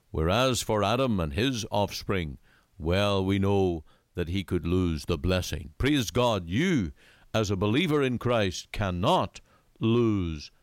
Whereas for Adam and his offspring, well, we know that he could lose the blessing. Praise God, you, as a believer in Christ, cannot lose